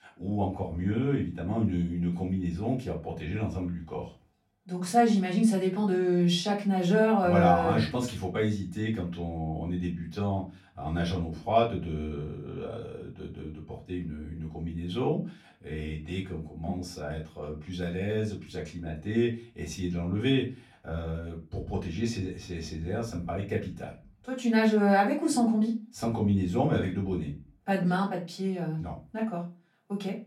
ou encore mieux, évidemment, une, une combinaison qui va protéger l'ensemble du corps. Donc ça, j'imagine que ça dépend de chaque nageur. Euh... Voilà, je pense qu'il ne faut pas hésiter, quand on, on est débutant en nageant en eau froide, de, de, de, de porter une, une combinaison et dès qu'on commence à être plus à l'aise, plus acclimaté, essayer de l'enlever euh, pour protéger ses airs, ça me paraît capital. Toi, tu nages avec ou sans combi Sans combinaison, mais avec de bonnets. Pas de mains, pas de pieds euh... Non. D'accord. Okay.